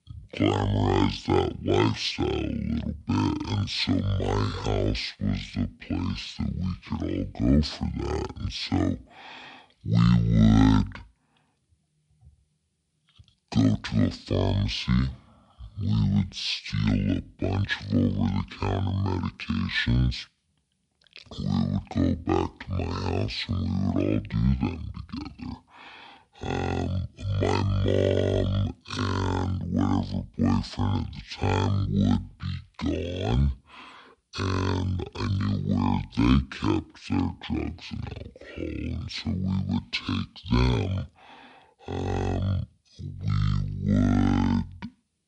glamorized that lifestyle a little bit. And so my house was the place that we could all go for that. And so we would go to a pharmacy. We would steal a bunch of over the counter medications. We would go back to my house and we would all do them together. Um, my mom and whatever boyfriend at the time would be gone, and I knew where they kept their drugs and alcohol. And so we would take them. Um, we would